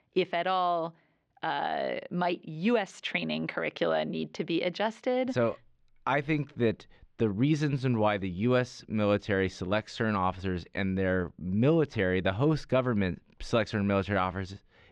if at all. Uh, might u.s. training curricula need to be adjusted? so i think that the reasons and why the u.s. military selects certain officers and their military, the host government selects certain military officers,